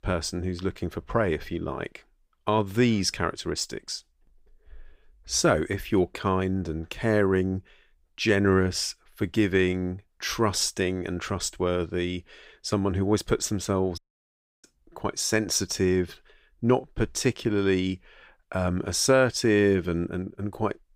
person who's looking for prey, if you like, are these characteristics. So if you're kind and caring, generous, forgiving, trusting, and trustworthy, someone who always puts themselves Quite sensitive, not particularly um, assertive, and, and, and quite,